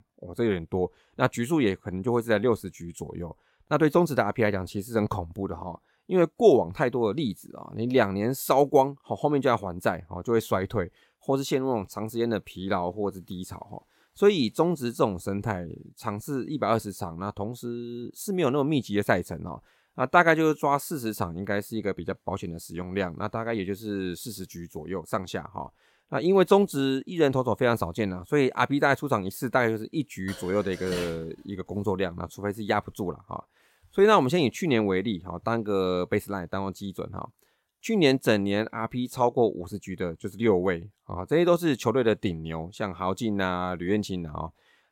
，哇、哦，这有点多。那局数也可能就会是在六十局左右。那对中职的 R P 来讲，其实是很恐怖的哈。因为过往太多的例子啊，你两年烧光，好，后面就要还债，就会衰退，或是陷入那种长时间的疲劳，或者是低潮，哈。所以中职这种生态，尝试一百二十场，那同时是没有那么密集的赛程，哦，大概就是抓四十场，应该是一个比较保险的使用量，那大概也就是四十局左右上下，哈。那因为中职一人投手非常少见所以阿 B 大概出场一次，大概就是一局左右的一个一个工作量，那除非是压不住了，哈。所以呢，我们先以去年为例，哈，当个 baseline，当个基准，哈，去年整年 RP 超过五十局的就是六位，啊，这些都是球队的顶牛，像豪进啊、吕青清啊